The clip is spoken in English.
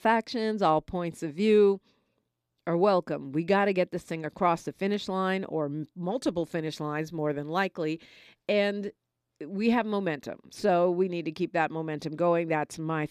factions all points of view are welcome we got to get this thing across the finish line or m- multiple finish lines more than likely and we have momentum, so we need to keep that momentum going. That's my